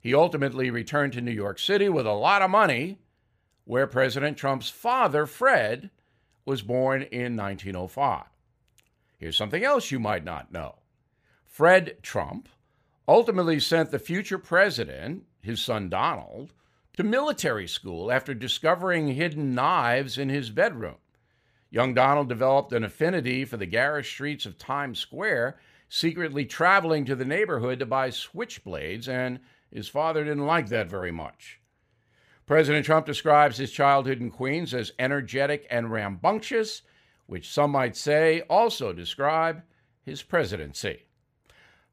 He ultimately returned to New York City with a lot of money, where President Trump's father, Fred, was born in 1905. Here's something else you might not know Fred Trump ultimately sent the future president, his son Donald. To military school after discovering hidden knives in his bedroom. Young Donald developed an affinity for the garish streets of Times Square, secretly traveling to the neighborhood to buy switchblades, and his father didn't like that very much. President Trump describes his childhood in Queens as energetic and rambunctious, which some might say also describe his presidency.